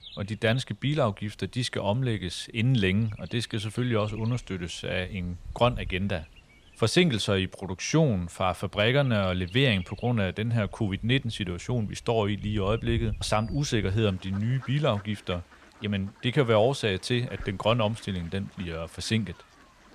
og de danske bilafgifter, de skal omlægges inden længe, og det skal selvfølgelig også understøttes af en grøn agenda. Forsinkelser i produktion fra fabrikkerne og levering på grund af den her COVID-19-situation, vi står i lige i øjeblikket, og samt usikkerhed om de nye bilafgifter, jamen det kan være årsag til, at den grønne omstilling den bliver forsinket.